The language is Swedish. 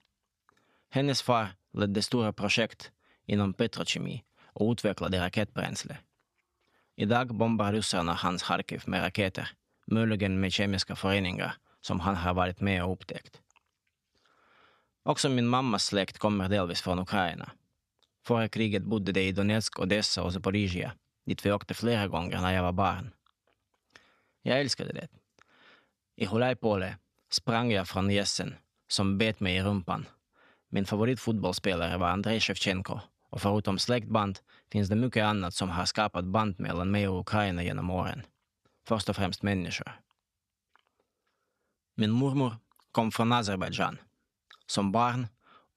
Hennes far ledde stora projekt inom petrokemi och utvecklade raketbränsle Idag dag bombar ryssarna hans harkiv med raketer, möjligen med kemiska föreningar som han har varit med och upptäckt. Också min mammas släkt kommer delvis från Ukraina. Före kriget bodde de i Donetsk, Odessa och Zaporizjzja, dit vi åkte flera gånger när jag var barn. Jag älskade det. I Hulaypole sprang jag från jessen som bet mig i rumpan. Min favoritfotbollsspelare var Andrei Shevchenko. Och förutom släktband finns det mycket annat som har skapat band mellan mig och Ukraina genom åren. Först och främst människor. Min mormor kom från Azerbajdzjan. Som barn